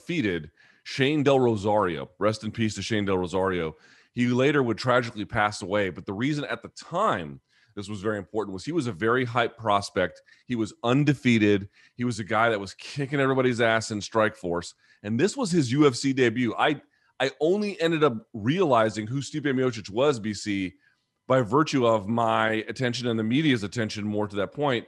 Shane del Rosario. rest in peace to Shane del Rosario. He later would tragically pass away, but the reason at the time, this was very important was he was a very hype prospect. He was undefeated. He was a guy that was kicking everybody's ass in strike force. And this was his UFC debut. I, I only ended up realizing who Stipe Miocic was BC by virtue of my attention and the media's attention more to that point